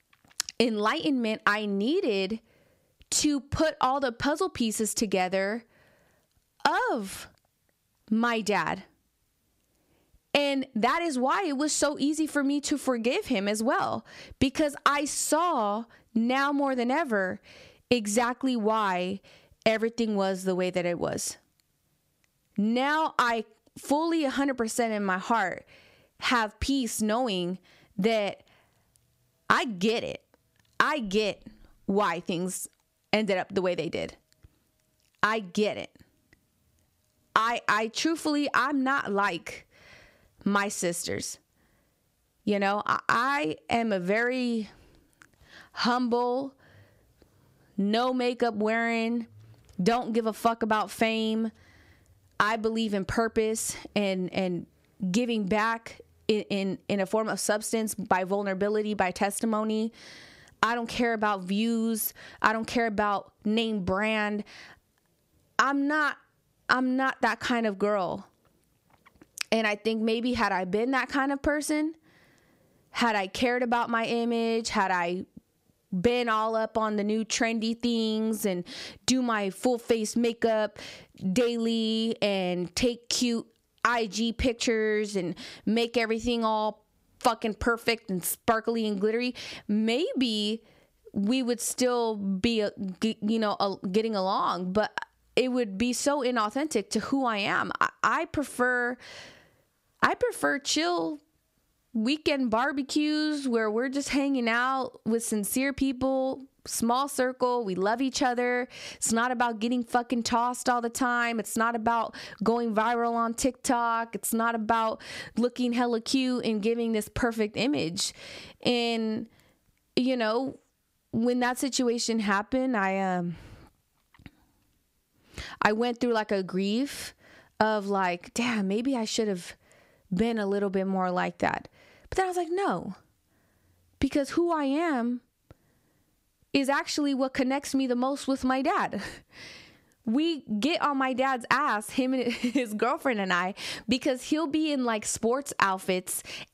enlightenment I needed to put all the puzzle pieces together of my dad. And that is why it was so easy for me to forgive him as well, because I saw now more than ever exactly why everything was the way that it was. Now I fully 100% in my heart have peace knowing that I get it. I get why things ended up the way they did. I get it. I I truthfully I'm not like my sisters. You know, I, I am a very humble no makeup wearing, don't give a fuck about fame. I believe in purpose and and giving back in, in in a form of substance by vulnerability, by testimony. I don't care about views, I don't care about name brand. I'm not I'm not that kind of girl. and I think maybe had I been that kind of person, had I cared about my image, had I been all up on the new trendy things and do my full face makeup, daily and take cute IG pictures and make everything all fucking perfect and sparkly and glittery maybe we would still be a, you know a, getting along but it would be so inauthentic to who I am I, I prefer I prefer chill weekend barbecues where we're just hanging out with sincere people small circle, we love each other. It's not about getting fucking tossed all the time. It's not about going viral on TikTok. It's not about looking hella cute and giving this perfect image. And you know, when that situation happened, I um I went through like a grief of like, "Damn, maybe I should have been a little bit more like that." But then I was like, "No." Because who I am is actually what connects me the most with my dad. We get on my dad's ass, him and his girlfriend and I, because he'll be in like sports outfits